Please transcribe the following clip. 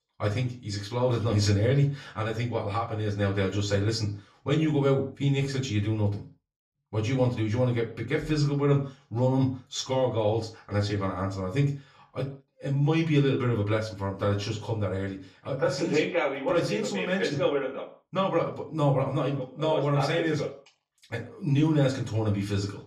I think he's exploded nice and early, and I think what will happen is now they'll just say, "Listen, when you go out, if he at you, you do nothing. What do you want to do is you want to get get physical with him, run him, score goals, and that's how you're going to answer them." I think I, it might be a little bit of a blessing for him that it's just come that early. That's I, I the thing, I've seen some mention. No, but no, but I'm not even. No, no what I'm saying physical. is. Nunes can turn and be physical,